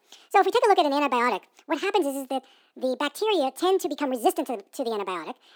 So, if we take a look at an antibiotic, what happens is, is that the bacteria tend to become resistant to the, to the antibiotic.